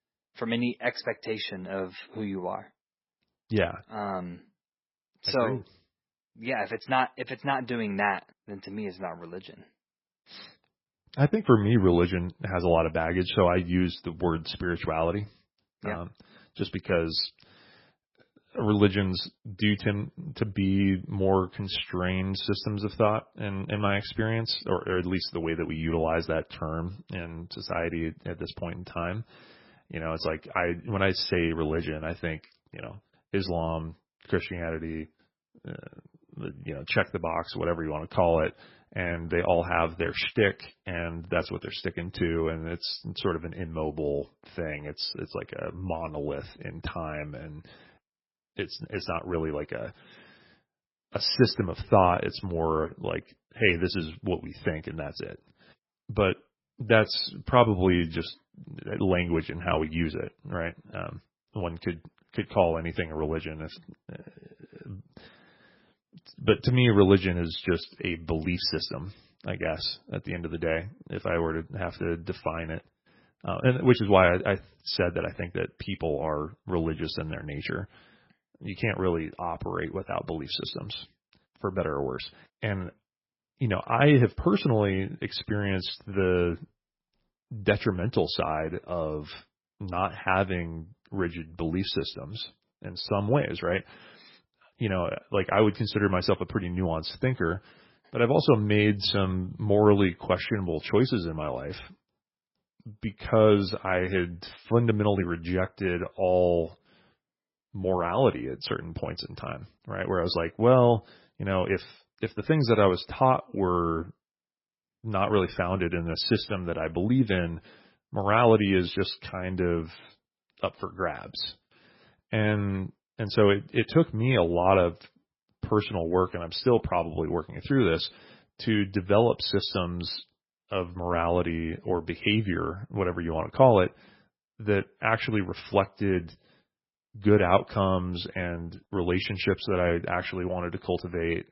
from any expectation of who you are. Yeah. Um Agreed. so yeah, if it's not, if it's not doing that, then to me it's not religion. i think for me, religion has a lot of baggage, so i use the word spirituality yeah. um, just because religions do tend to be more constrained systems of thought in, in my experience, or, or at least the way that we utilize that term in society at this point in time. you know, it's like I when i say religion, i think, you know, islam, christianity, uh, you know, check the box, whatever you want to call it, and they all have their shtick, and that's what they're sticking to, and it's sort of an immobile thing. It's it's like a monolith in time, and it's it's not really like a a system of thought. It's more like, hey, this is what we think, and that's it. But that's probably just language and how we use it, right? Um, one could could call anything a religion if. But to me, religion is just a belief system, I guess, at the end of the day, if I were to have to define it. Uh, and which is why I, I said that I think that people are religious in their nature. You can't really operate without belief systems, for better or worse. And, you know, I have personally experienced the detrimental side of not having rigid belief systems in some ways, right? you know like i would consider myself a pretty nuanced thinker but i've also made some morally questionable choices in my life because i had fundamentally rejected all morality at certain points in time right where i was like well you know if if the things that i was taught were not really founded in a system that i believe in morality is just kind of up for grabs and and so it, it took me a lot of personal work, and I'm still probably working through this to develop systems of morality or behavior, whatever you want to call it, that actually reflected good outcomes and relationships that I actually wanted to cultivate